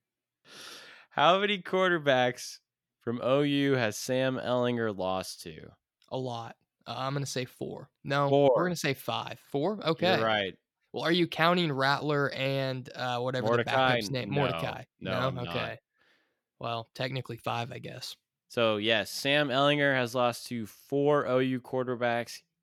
How many quarterbacks from OU has Sam Ellinger lost to? A lot. Uh, I'm gonna say four. No, four. we're gonna say five. Four? Okay. You're right. Well, are you counting Rattler and uh, whatever Mordecai? the back's name? No. Mordecai. No, no? okay. I'm not. Well, technically five, I guess. So yes, Sam Ellinger has lost to four OU quarterbacks.